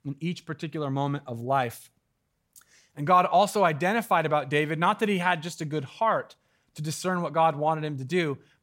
in each particular moment of life. And God also identified about David, not that he had just a good heart to discern what God wanted him to do,